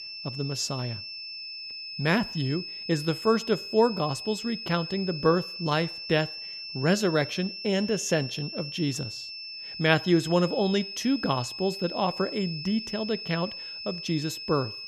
of the Messiah. Matthew is the first of four Gospels recounting the birth, life, death, Resurrection and ascension of Jesus. Matthew is one of only two Gospels that offer a detailed account of Jesus' birth.